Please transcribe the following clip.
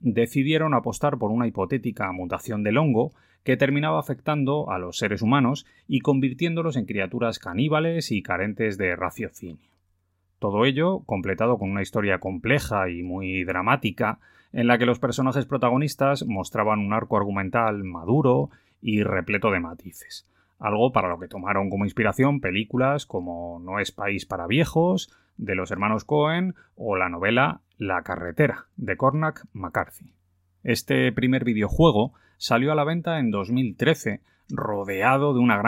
decidieron apostar por una hipotética mutación del hongo que terminaba afectando a los seres humanos y convirtiéndolos en criaturas caníbales y carentes de raciocinio. Todo ello, completado con una historia compleja y muy dramática, en la que los personajes protagonistas mostraban un arco argumental maduro y repleto de matices, algo para lo que tomaron como inspiración películas como No es País para Viejos, de los hermanos Cohen o la novela La Carretera, de Cornac McCarthy. Este primer videojuego salió a la venta en 2013 rodeado de una